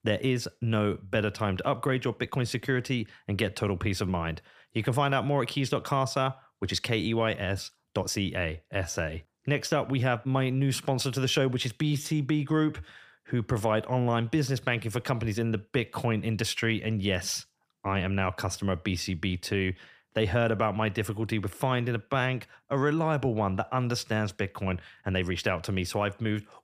There is no better time to upgrade your Bitcoin security and get total peace of mind. You can find out more at keys.casa, which is K E Y S. Dot C-A-S-A. Next up, we have my new sponsor to the show, which is BCB Group, who provide online business banking for companies in the Bitcoin industry. And yes, I am now a customer of BCB2. They heard about my difficulty with finding a bank, a reliable one that understands Bitcoin, and they reached out to me. So I've moved.